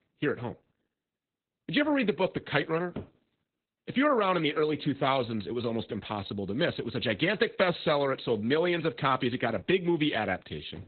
here at home. Did you ever read the book, The Kite Runner? If you were around in the early 2000s, it was almost impossible to miss. It was a gigantic bestseller, it sold millions of copies, it got a big movie adaptation.